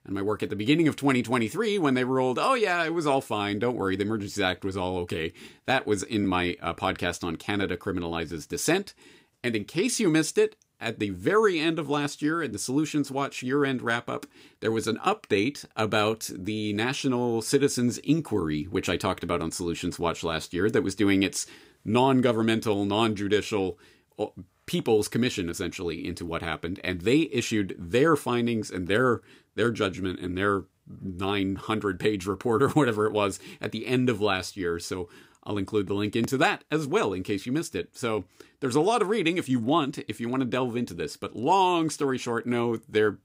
and my work at the beginning of 2023 when they ruled oh yeah it was all fine don't worry the emergency act was all okay that was in my uh, podcast on canada criminalizes dissent and in case you missed it at the very end of last year in the solutions watch year end wrap up there was an update about the national citizens inquiry which i talked about on solutions watch last year that was doing its non governmental non judicial people's commission essentially into what happened and they issued their findings and their their judgment and their 900 page report or whatever it was at the end of last year so I'll include the link into that as well in case you missed it. So there's a lot of reading if you want, if you want to delve into this. But long story short, no, they're